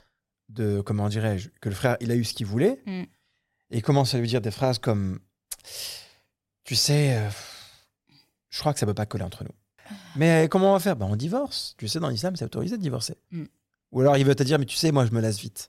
de, comment dirais-je, que le frère il a eu ce qu'il voulait, mm. et commence à lui dire des phrases comme Tu sais, euh, je crois que ça ne peut pas coller entre nous. Ah. Mais euh, comment on va faire ben, On divorce. Tu sais, dans l'islam, c'est autorisé de divorcer. Mm. Ou alors il veut te dire Mais tu sais, moi, je me lasse vite.